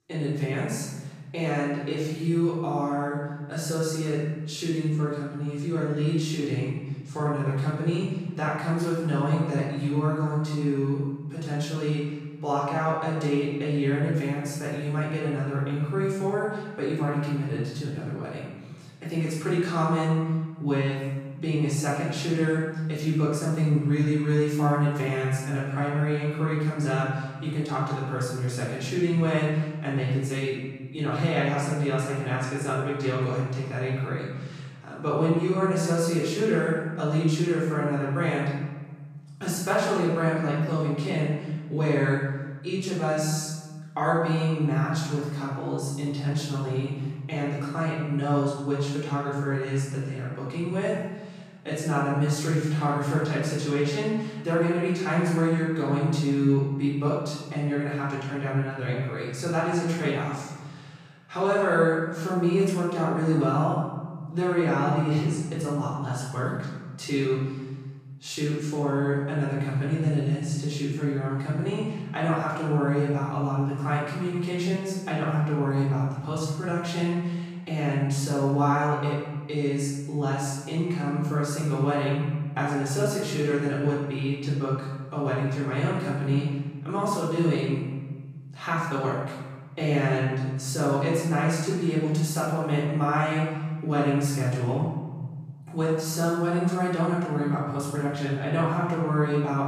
in advance. And if you are associate shooting for a company, if you are lead shooting for another company, that comes with knowing that you are going to potentially block out a date a year in advance that you might get another inquiry for, but you've already committed to another wedding. I think it's pretty common with. Being a second shooter, if you book something really, really far in advance and a primary inquiry comes up, you can talk to the person you're second shooting with and they can say, you know, hey, I have somebody else I can ask. It's not a big deal. Go ahead and take that inquiry. Uh, but when you are an associate shooter, a lead shooter for another brand, especially a brand like Cloving Kin, where each of us are being matched with couples intentionally, and the client knows which photographer it is that they are booking with. It's not a mystery photographer type situation. There are going to be times where you're going to be booked and you're going to have to turn down another inquiry. So that is a trade off. However, for me, it's worked out really well. The reality is, it's a lot less work to. Shoot for another company than it is to shoot for your own company. I don't have to worry about a lot of the client communications. I don't have to worry about the post production. And so while it is less income for a single wedding as an associate shooter than it would be to book a wedding through my own company, I'm also doing half the work. And so it's nice to be able to supplement my wedding schedule with some weddings where I don't have to worry about post production I don't have to worry about